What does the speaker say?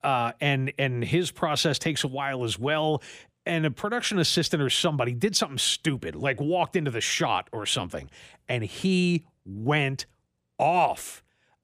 and and his process takes a while as well. And a production assistant or somebody did something stupid, like walked into the shot or something, and he went off.